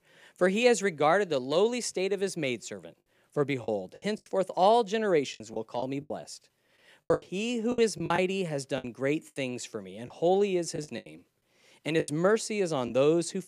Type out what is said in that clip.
for he has regarded the lowly state of his maidservant. For behold, henceforth all generations will call me blessed. For he who is mighty has done great things for me, and holy is his name. And his mercy is on those who